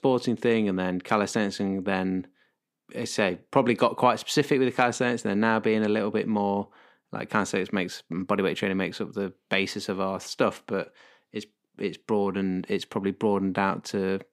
thing, and then calisthenics, and then I say probably got quite specific with the calisthenics, and then now being a little bit more like calisthenics makes bodyweight training makes up the basis of our stuff, but it's it's broadened, it's probably broadened out to